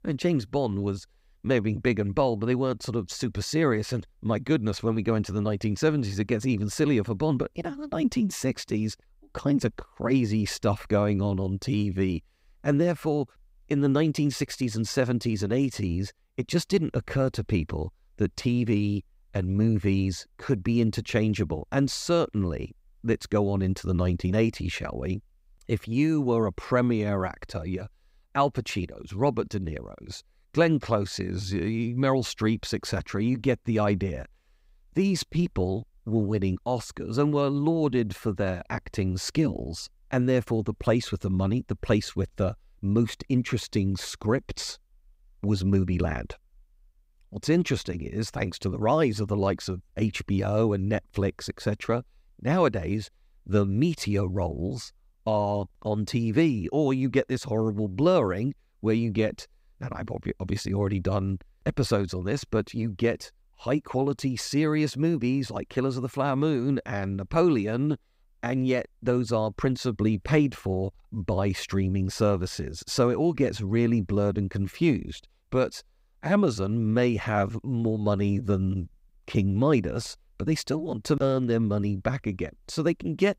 mean, James Bond was maybe big and bold, but they weren't sort of super serious. And my goodness, when we go into the nineteen seventies, it gets even sillier for Bond. But you know, the nineteen sixties, all kinds of crazy stuff going on on TV, and therefore, in the nineteen sixties and seventies and eighties, it just didn't occur to people that TV and movies could be interchangeable, and certainly. Let's go on into the 1980s, shall we? If you were a premier actor, you—Al Pacinos, Robert De Niro's, Glenn Close's, Meryl Streep's, etc.—you get the idea. These people were winning Oscars and were lauded for their acting skills, and therefore, the place with the money, the place with the most interesting scripts, was movie land. What's interesting is, thanks to the rise of the likes of HBO and Netflix, etc. Nowadays, the meteor rolls are on TV, or you get this horrible blurring where you get, and I've obviously already done episodes on this, but you get high quality serious movies like Killers of the Flower Moon and Napoleon, and yet those are principally paid for by streaming services. So it all gets really blurred and confused. But Amazon may have more money than King Midas. But they still want to earn their money back again. So they can get